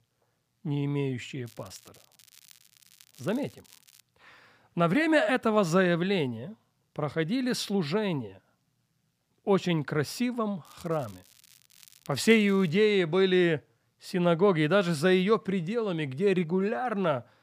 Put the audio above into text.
не имеющие пастора». Заметим, на время этого заявления, проходили служение в очень красивом храме. По всей Иудее были синагоги, и даже за ее пределами, где регулярно